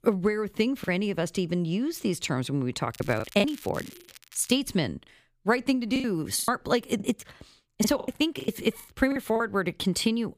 a rare thing for any of us to even use these terms when we talk about any Ford, statesman, right thing to do, smart, like it, it's. So I think if, if Premier Ford were to continue